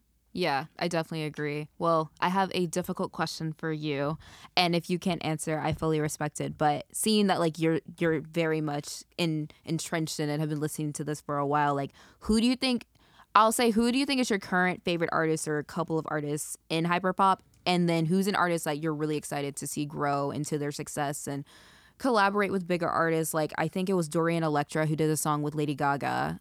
Yeah, I definitely agree. Well, I have a difficult question for you and if you can't answer, I fully respect it, but seeing that like you're you're very much in entrenched in and have been listening to this for a while, like who do you think I'll say who do you think is your current favorite artist or a couple of artists in hyperpop and then who's an artist that you're really excited to see grow into their success and Collaborate with bigger artists. Like, I think it was Dorian Electra who did a song with Lady Gaga.